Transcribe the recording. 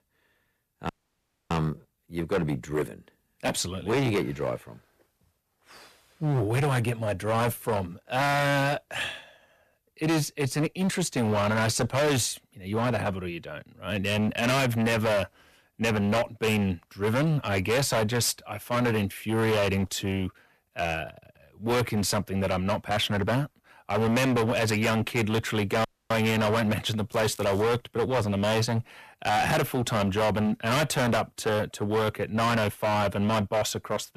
Um, you've got to be driven. Absolutely. Where do you get your drive from? Ooh, where do I get my drive from? Uh, it is. It's an interesting one, and I suppose you know you either have it or you don't, right? And and I've never, never not been driven. I guess I just I find it infuriating to. Uh, work in something that I'm not passionate about. I remember as a young kid, literally going in, I won't mention the place that I worked, but it wasn't amazing. Uh, had a full-time job and, and I turned up to to work at nine Oh five and my boss across